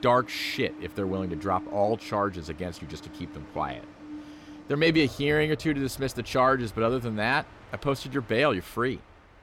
dark shit if they're willing to drop all charges against you just to keep them quiet. There may be a hearing or two to dismiss the charges, but other than that, I posted your bail. You're free.